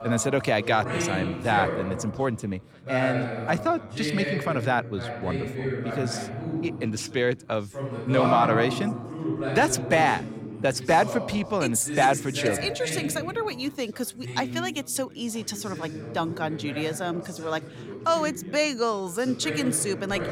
and then said, "Okay, I got this. I'm that, and it's important to me." And I thought just making fun of that was wonderful because, it, in the spirit of no moderation, that's bad that's bad for people and it's, it's bad it's, for children it's interesting because i wonder what you think because we i feel like it's so easy to sort of like dunk on judaism because we're like oh it's bagels and chicken soup and like